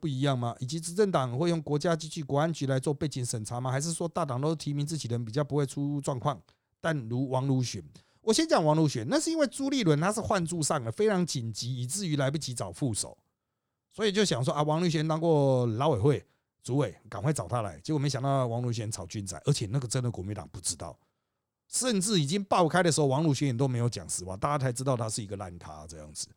一样吗？以及执政党会用国家机器国安局来做背景审查吗？还是说大党都提名自己人比较不会出状况？但如王如玄，我先讲王如玄，那是因为朱立伦他是换柱上了，非常紧急，以至于来不及找副手，所以就想说啊，王如玄当过劳委会。主委，赶快找他来。结果没想到王鲁轩炒军仔，而且那个真的国民党不知道，甚至已经爆开的时候，王鲁轩也都没有讲实话。大家才知道他是一个烂咖这样子